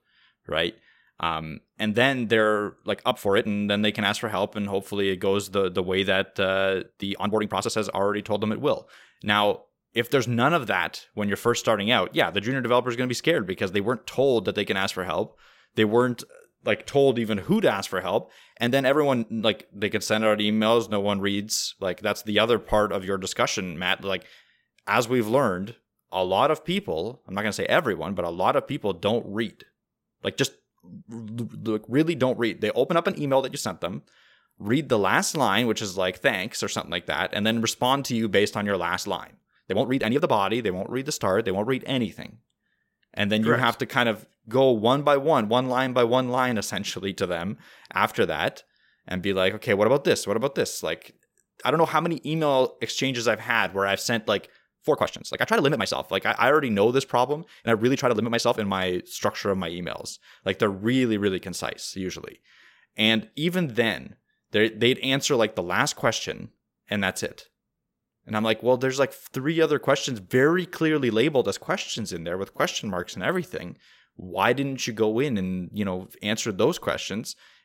right? um and then they're like up for it and then they can ask for help and hopefully it goes the, the way that uh the onboarding process has already told them it will. Now, if there's none of that when you're first starting out, yeah, the junior developer is going to be scared because they weren't told that they can ask for help. They weren't like told even who to ask for help, and then everyone like they could send out emails no one reads. Like that's the other part of your discussion, Matt, like as we've learned, a lot of people, I'm not going to say everyone, but a lot of people don't read like, just really don't read. They open up an email that you sent them, read the last line, which is like, thanks or something like that, and then respond to you based on your last line. They won't read any of the body. They won't read the start. They won't read anything. And then Great. you have to kind of go one by one, one line by one line, essentially, to them after that and be like, okay, what about this? What about this? Like, I don't know how many email exchanges I've had where I've sent like, four questions like i try to limit myself like I, I already know this problem and i really try to limit myself in my structure of my emails like they're really really concise usually and even then they'd answer like the last question and that's it and i'm like well there's like three other questions very clearly labeled as questions in there with question marks and everything why didn't you go in and you know answer those questions